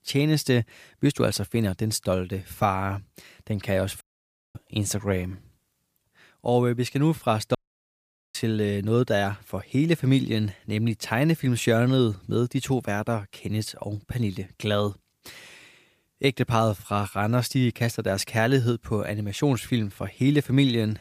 hvis du altså finder Den Stolte far. Den kan også følges Instagram. Og vi skal nu fra stolte til noget, der er for hele familien, nemlig tegnefilmsjørnet med de to værter Kenneth og Pernille Glade. Ægteparet fra Randers, de kaster deres kærlighed på animationsfilm for hele familien